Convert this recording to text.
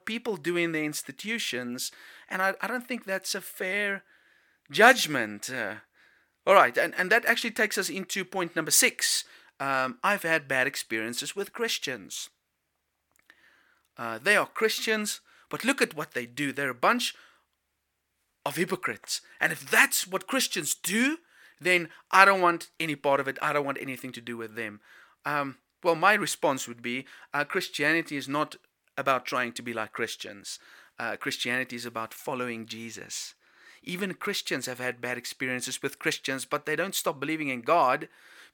people do in the institutions, and I I don't think that's a fair judgment. Uh, Alright, and, and that actually takes us into point number six. Um, I've had bad experiences with Christians. Uh, they are Christians, but look at what they do. They're a bunch of hypocrites. And if that's what Christians do, then I don't want any part of it. I don't want anything to do with them. Um, well, my response would be uh, Christianity is not about trying to be like Christians, uh, Christianity is about following Jesus. Even Christians have had bad experiences with Christians, but they don't stop believing in God